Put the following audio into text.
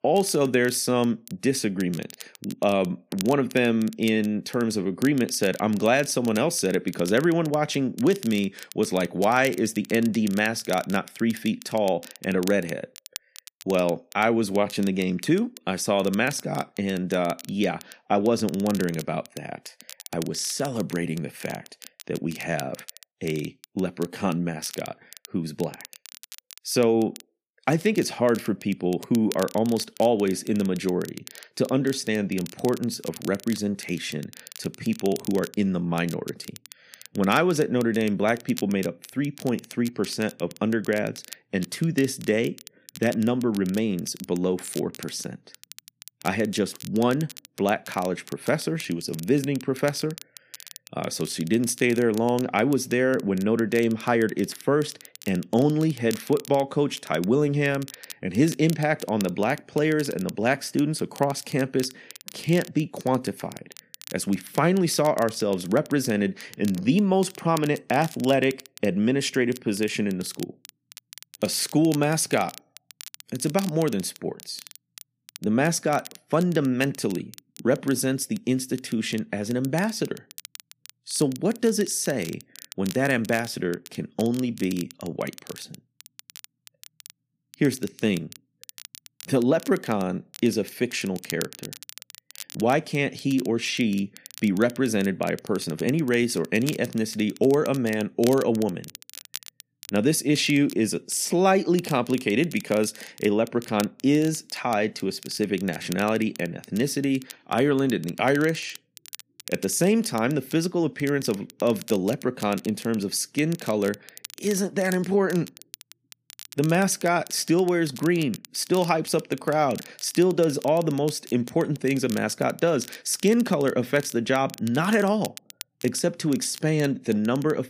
Also, there's some disagreement. Um, one of them in terms of agreement said, I'm glad someone else said it because everyone watching with me was like, why is the ND mascot not three feet tall and a redhead? Well, I was watching the game too. I saw the mascot and, uh, yeah, I wasn't wondering about that. I was celebrating the fact that we have a leprechaun mascot who's black. So. I think it's hard for people who are almost always in the majority to understand the importance of representation to people who are in the minority. When I was at Notre Dame, black people made up 3.3% of undergrads. And to this day, that number remains below 4%. I had just one black college professor. She was a visiting professor. Uh, so she didn't stay there long i was there when notre dame hired its first and only head football coach ty willingham and his impact on the black players and the black students across campus can't be quantified as we finally saw ourselves represented in the most prominent athletic administrative position in the school. a school mascot it's about more than sports the mascot fundamentally represents the institution as an ambassador. So, what does it say when that ambassador can only be a white person? Here's the thing. The leprechaun is a fictional character. Why can't he or she be represented by a person of any race or any ethnicity or a man or a woman? Now, this issue is slightly complicated because a leprechaun is tied to a specific nationality and ethnicity, Ireland and the Irish at the same time the physical appearance of, of the leprechaun in terms of skin color isn't that important the mascot still wears green still hypes up the crowd still does all the most important things a mascot does skin color affects the job not at all except to expand the number of